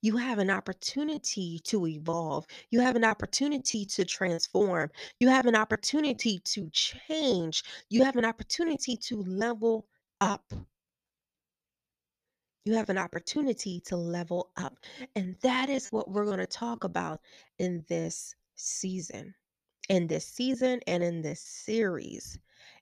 you have an opportunity to evolve. You have an opportunity to transform. You have an opportunity to change. You have an opportunity to level up. You have an opportunity to level up. And that is what we're going to talk about in this season, in this season and in this series.